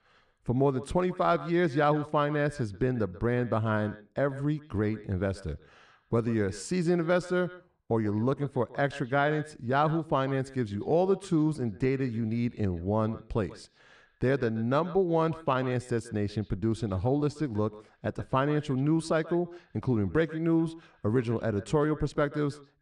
For more than 25 years, Yahoo Finance has been the brand behind every great investor. Whether you're a seasoned investor or you're looking for extra guidance, Yahoo Finance gives you all the tools and data you need in one place. They're the number one finance destination producing a holistic look at the financial news cycle, including breaking news, original editorial perspectives,